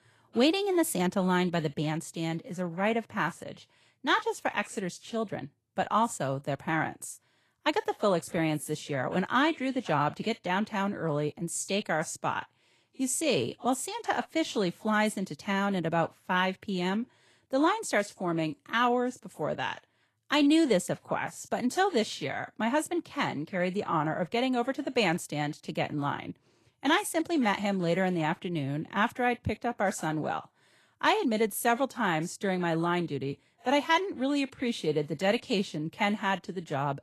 Waiting in the Santa line by the bandstand is a rite of passage, not just for Exeter's children, but also their parents. I got the full experience this year when I drew the job to get downtown early and stake our spot. You see, while Santa officially flies into town at about 5 p.m., the line starts forming hours before that. I knew this, of course, but until this year, my husband Ken carried the honor of getting over to the bandstand to get in line. And I simply met him later in the afternoon after I'd picked up our son Will. I admitted several times during my line duty that I hadn't really appreciated the dedication Ken had to the job